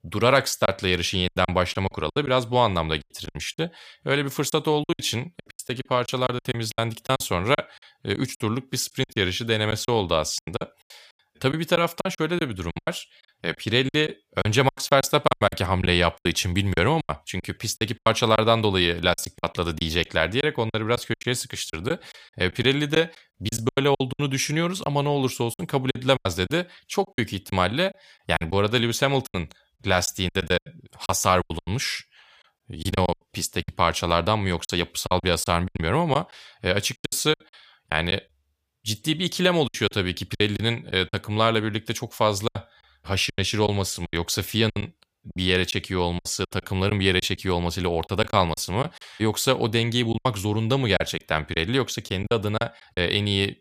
durarak startla yarışın yeniden başlama kuralı da biraz bu anlamda getirilmişti. Öyle bir fırsat olduğu için e, pistteki parçalar da temizlendikten sonra e, üç turluk bir sprint yarışı denemesi oldu aslında. Tabi bir taraftan şöyle de bir durum var. E, Pirelli önce Max Verstappen belki hamle yaptığı için bilmiyorum ama çünkü pistteki parçalardan dolayı lastik patladı diyecekler diyerek onları biraz köşeye sıkıştırdı. E, Pirelli de biz böyle olduğunu düşünüyoruz ama ne olursa olsun kabul edilemez dedi. Çok büyük ihtimalle yani bu arada Lewis Hamilton'ın lastiğinde de hasar bulunmuş. Yine o pistteki parçalardan mı yoksa yapısal bir hasar mı bilmiyorum ama açıkçası yani ciddi bir ikilem oluşuyor tabii ki Pirelli'nin takımlarla birlikte çok fazla haşır neşir olması mı yoksa FIA'nın bir yere çekiyor olması, takımların bir yere çekiyor olması ile ortada kalması mı? Yoksa o dengeyi bulmak zorunda mı gerçekten Pirelli? Yoksa kendi adına en iyi